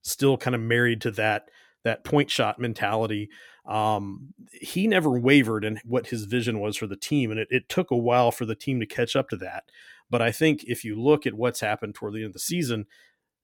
still kind of married to that that point shot mentality, um, he never wavered in what his vision was for the team. And it, it took a while for the team to catch up to that. But I think if you look at what's happened toward the end of the season,